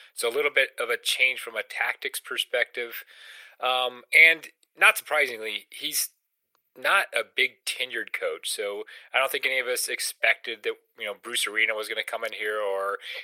So a little bit of a change from a tactics perspective. Um, and not surprisingly, he's. Not a big tenured coach, so I don't think any of us expected that you know Bruce Arena was going to come in here, or